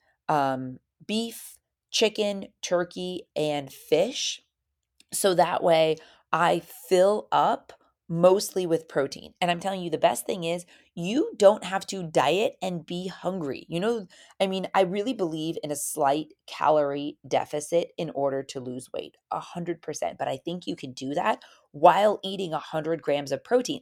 um, beef, chicken, turkey, and fish. So that way I fill up mostly with protein. And I'm telling you, the best thing is you don't have to diet and be hungry. You know, I mean, I really believe in a slight calorie deficit in order to lose weight. A hundred percent. But I think you can do that while eating a hundred grams of protein.